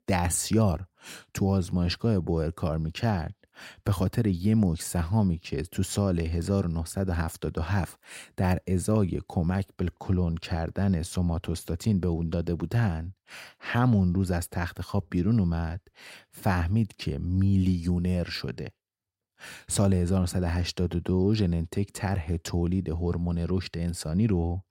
دستیار تو آزمایشگاه بوئر کار میکرد به خاطر یه موج سهامی که تو سال 1977 در ازای کمک به کلون کردن سوماتوستاتین به اون داده بودن همون روز از تخت خواب بیرون اومد فهمید که میلیونر شده سال 1982 ژننتیک طرح تولید هورمون رشد انسانی رو